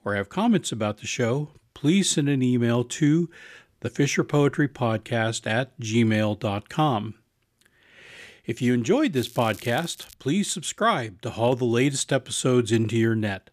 or have comments about the show, please send an email to the Fisher Poetry Podcast at gmail.com. If you enjoyed this podcast, please subscribe to haul the latest episodes into your net.